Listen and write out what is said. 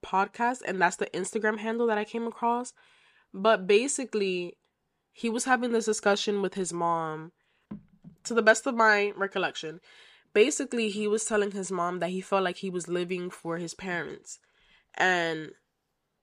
podcast and that's the instagram handle that i came across but basically he was having this discussion with his mom to the best of my recollection Basically, he was telling his mom that he felt like he was living for his parents, and